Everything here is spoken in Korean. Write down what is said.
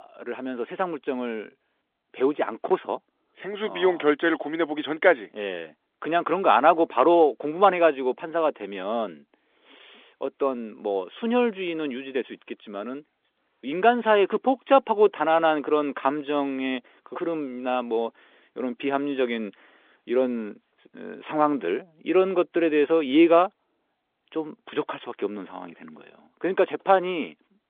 하면서 세상 물정을 배우지 않고서 생수 비용 어, 결제를 고민해 보기 전까지 그냥 그런 거안 하고 바로 공부만 해 가지고 판사가 되면 어떤 뭐 순혈주의는 유지될 수 있겠지만은 인간사의 그 복잡하고 단안한 그런 감정의 그 흐름이나 뭐 이런 비합리적인 이런 상황들 이런 것들에 대해서 이해가 좀 부족할 수밖에 없는 상황이 되는 거예요. 그러니까 재판이